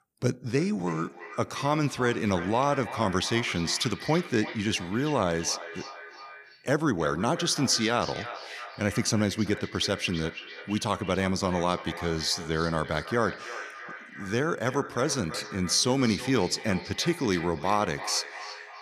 But they were a common thread in a lot of conversations to the point that you just realize that everywhere, not just in Seattle, and I think sometimes we get the perception that we talk about Amazon a lot because they're in our backyard, they're ever present in so many fields, and particularly robotics.